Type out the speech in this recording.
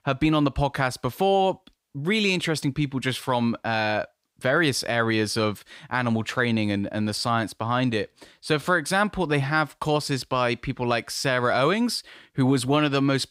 have been on the podcast before, really interesting people just from uh Various areas of animal training and and the science behind it. So, for example, they have courses by people like Sarah Owings, who was one of the most